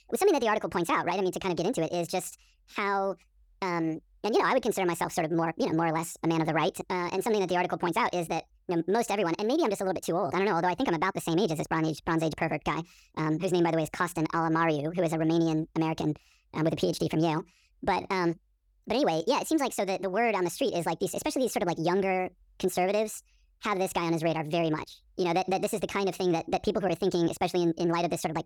something that the article points out right i mean to kind of get into it is just how um and you know i would consider myself sort of more you know more or less a man of the right uh and something that the article points out is that you know most everyone and maybe i'm just a little bit too old i don't know although i think i'm about the same age as this bronze age bronze age pervert guy um whose name by the way is costin alamariu who is a romanian american um, with a phd from yale but um but anyway, yeah, it seems like so the, the word on the street is like these especially these sort of like younger conservatives have this guy on his radar very much. You know, that that this is the kind of thing that that people who are thinking, especially in in light of this sort of